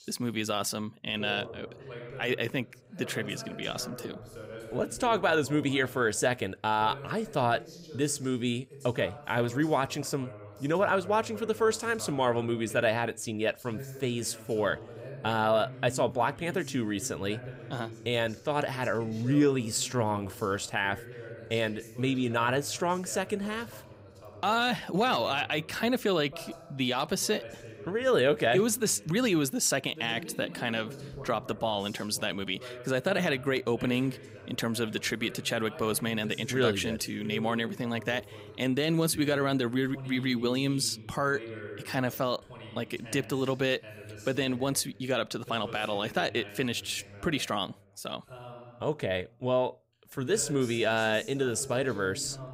this movie is awesome and uh, I, I think the trivia is going to be awesome too let's talk about this movie here for a second uh, i thought this movie okay i was rewatching some you know what i was watching for the first time some marvel movies that i hadn't seen yet from phase four uh, i saw black panther 2 recently uh-huh. and thought it had a really strong first half and maybe not as strong second half. Uh, well, I, I kind of feel like the opposite. Really? Okay. It was this. Really, it was the second act that kind of dropped the ball in terms of that movie. Because I thought it had a great opening in terms of the tribute to Chadwick Bozeman and the introduction really to Namor and everything like that. And then once we got around the Riri R- Williams part, it kind of felt like it dipped a little bit. But then once you got up to the final battle, I thought it finished pretty strong. So, okay. Well. For this movie, uh, Into the Spider Verse,